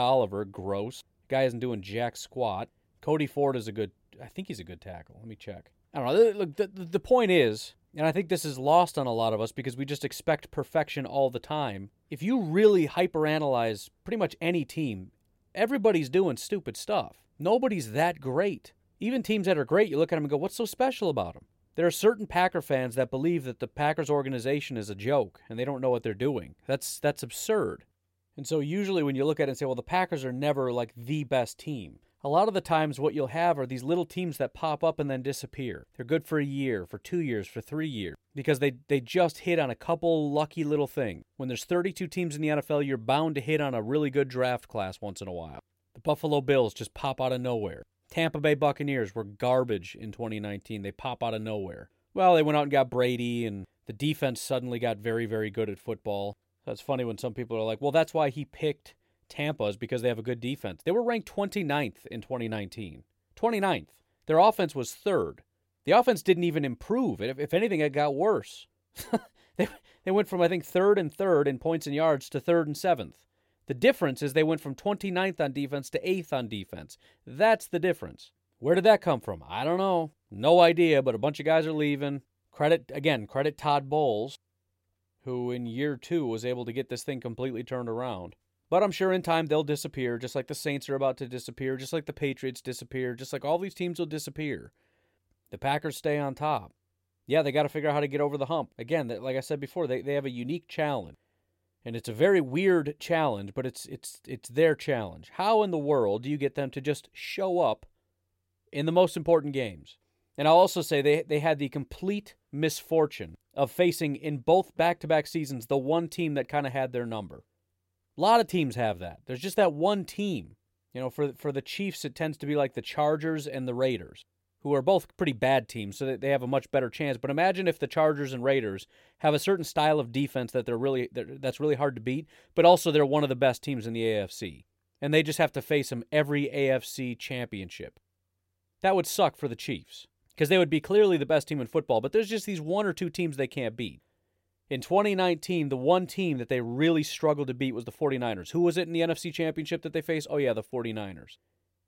Oliver, gross. Guy isn't doing jack squat. Cody Ford is a good. I think he's a good tackle. Let me check i don't know the, the, the point is and i think this is lost on a lot of us because we just expect perfection all the time if you really hyperanalyze pretty much any team everybody's doing stupid stuff nobody's that great even teams that are great you look at them and go what's so special about them there are certain packer fans that believe that the packers organization is a joke and they don't know what they're doing that's, that's absurd and so usually when you look at it and say well the packers are never like the best team a lot of the times what you'll have are these little teams that pop up and then disappear. They're good for a year, for 2 years, for 3 years because they they just hit on a couple lucky little things. When there's 32 teams in the NFL, you're bound to hit on a really good draft class once in a while. The Buffalo Bills just pop out of nowhere. Tampa Bay Buccaneers were garbage in 2019, they pop out of nowhere. Well, they went out and got Brady and the defense suddenly got very very good at football. That's funny when some people are like, "Well, that's why he picked" Tampa's because they have a good defense. They were ranked 29th in 2019. 29th. Their offense was third. The offense didn't even improve. If anything, it got worse. they, they went from, I think, third and third in points and yards to third and seventh. The difference is they went from 29th on defense to eighth on defense. That's the difference. Where did that come from? I don't know. No idea, but a bunch of guys are leaving. Credit, again, credit Todd Bowles, who in year two was able to get this thing completely turned around. But I'm sure in time they'll disappear, just like the Saints are about to disappear, just like the Patriots disappear, just like all these teams will disappear. The Packers stay on top. Yeah, they got to figure out how to get over the hump. Again, like I said before, they have a unique challenge. And it's a very weird challenge, but it's, it's, it's their challenge. How in the world do you get them to just show up in the most important games? And I'll also say they, they had the complete misfortune of facing in both back to back seasons the one team that kind of had their number. A lot of teams have that. There's just that one team. You know, for for the Chiefs it tends to be like the Chargers and the Raiders, who are both pretty bad teams so that they have a much better chance. But imagine if the Chargers and Raiders have a certain style of defense that they're really that's really hard to beat, but also they're one of the best teams in the AFC. And they just have to face them every AFC championship. That would suck for the Chiefs, cuz they would be clearly the best team in football, but there's just these one or two teams they can't beat. In 2019, the one team that they really struggled to beat was the 49ers. Who was it in the NFC Championship that they faced? Oh yeah, the 49ers. In